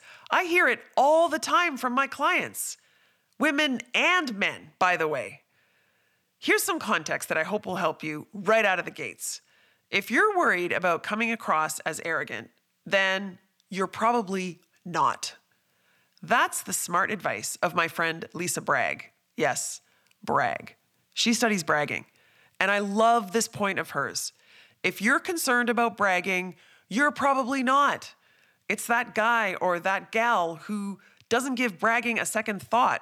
I hear it all the time from my clients. Women and men, by the way. Here's some context that I hope will help you right out of the gates. If you're worried about coming across as arrogant, then you're probably not. That's the smart advice of my friend Lisa Bragg. Yes. Brag. She studies bragging. And I love this point of hers. If you're concerned about bragging, you're probably not. It's that guy or that gal who doesn't give bragging a second